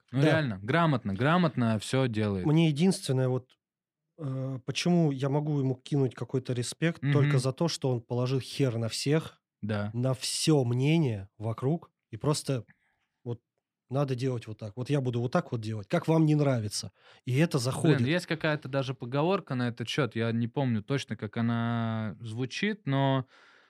Ну да. реально, грамотно, грамотно все делает. Мне единственное вот... Почему я могу ему кинуть какой-то респект mm-hmm. только за то, что он положил хер на всех, да. на все мнение вокруг и просто... Надо делать вот так. Вот я буду вот так вот делать. Как вам не нравится. И это заходит. Блин, есть какая-то даже поговорка на этот счет. Я не помню точно, как она звучит, но...